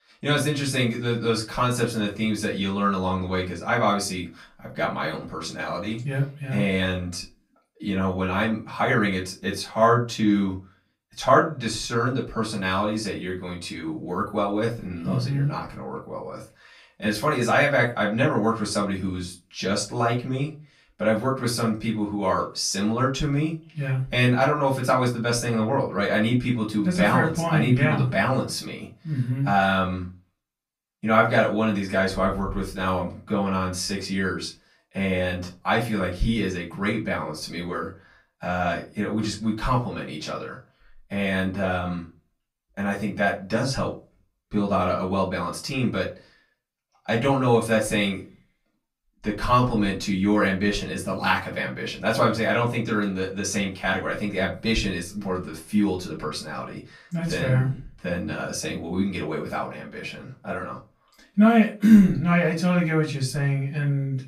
you know it's interesting the, those concepts and the themes that you learn along the way because i've obviously i've got my own personality yeah, yeah and you know when i'm hiring it's it's hard to it's hard to discern the personalities that you're going to work well with and those mm-hmm. that you're not going to work well with and it's funny is I have I've never worked with somebody who's just like me, but I've worked with some people who are similar to me. Yeah. And I don't know if it's always the best thing in the world, right? I need people to That's balance. I need yeah. people to balance me. Mm-hmm. Um, you know, I've got one of these guys who I've worked with now. I'm going on six years, and I feel like he is a great balance to me. Where, uh, you know, we just we complement each other, and um, and I think that does help build out a, a well balanced team, but. I don't know if that's saying the complement to your ambition is the lack of ambition. That's why I'm saying I don't think they're in the, the same category. I think the ambition is more the fuel to the personality. That's than, fair. Than uh, saying, well, we can get away without ambition. I don't know. No, I no, I, I totally get what you're saying. And